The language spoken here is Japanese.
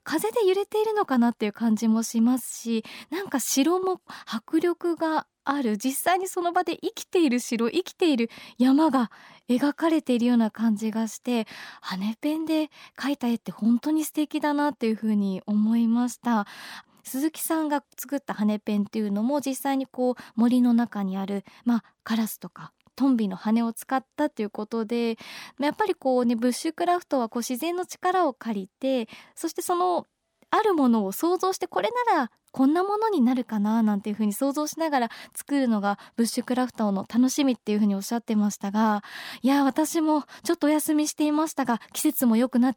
こう風で揺れているのかなっていう感じもしますしなんか城も迫力がある実際にその場で生きている城生きている山が描かれているような感じがして羽ペンで描いいいたた絵っってて本当にに素敵だなっていう,ふうに思いました鈴木さんが作った羽ペンっていうのも実際にこう森の中にある、まあ、カラスとか。トンビの羽を使ったということで、やっぱりこうねブッシュクラフトはこう自然の力を借りて、そしてその。あるものを想像してこれならこんなものになるかななんていうふうに想像しながら作るのがブッシュクラフトの楽しみっていうふうにおっしゃってましたがいや私もちょっとお休みしていましたが季節も良くな